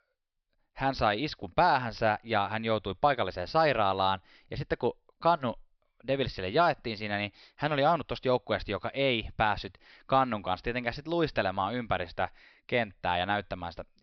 hän sai iskun päähänsä ja hän joutui paikalliseen sairaalaan. Ja sitten kun kannu Devilsille jaettiin siinä, niin hän oli aannut tuosta joukkueesta, joka ei päässyt kannun kanssa tietenkään sitten luistelemaan ympäristä kenttää ja näyttämään sitä